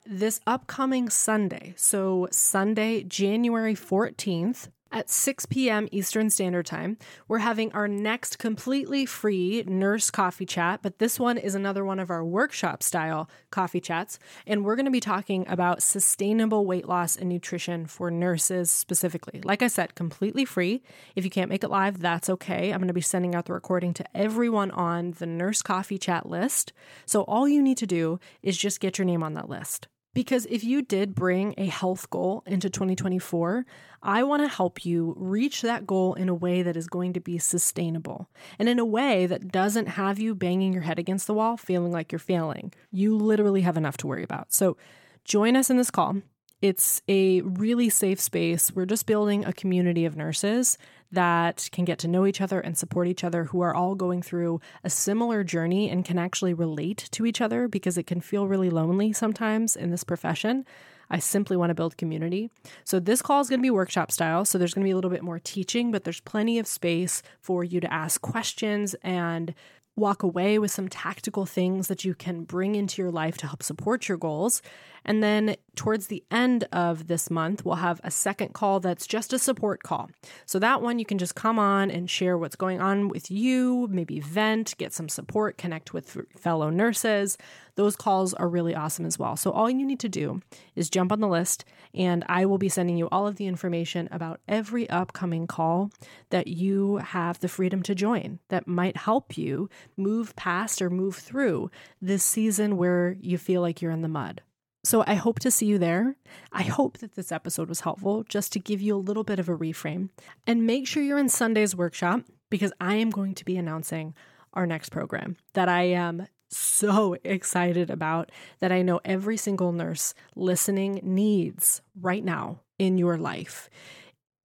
this upcoming Sunday, so Sunday, January 14th, at 6 p.m. Eastern Standard Time, we're having our next completely free nurse coffee chat. But this one is another one of our workshop style coffee chats. And we're going to be talking about sustainable weight loss and nutrition for nurses specifically. Like I said, completely free. If you can't make it live, that's okay. I'm going to be sending out the recording to everyone on the nurse coffee chat list. So all you need to do is just get your name on that list. Because if you did bring a health goal into 2024, I wanna help you reach that goal in a way that is going to be sustainable and in a way that doesn't have you banging your head against the wall feeling like you're failing. You literally have enough to worry about. So join us in this call. It's a really safe space. We're just building a community of nurses that can get to know each other and support each other who are all going through a similar journey and can actually relate to each other because it can feel really lonely sometimes in this profession. I simply want to build community. So, this call is going to be workshop style. So, there's going to be a little bit more teaching, but there's plenty of space for you to ask questions and walk away with some tactical things that you can bring into your life to help support your goals. And then Towards the end of this month, we'll have a second call that's just a support call. So, that one you can just come on and share what's going on with you, maybe vent, get some support, connect with fellow nurses. Those calls are really awesome as well. So, all you need to do is jump on the list, and I will be sending you all of the information about every upcoming call that you have the freedom to join that might help you move past or move through this season where you feel like you're in the mud. So, I hope to see you there. I hope that this episode was helpful just to give you a little bit of a reframe and make sure you're in Sunday's workshop because I am going to be announcing our next program that I am so excited about. That I know every single nurse listening needs right now in your life.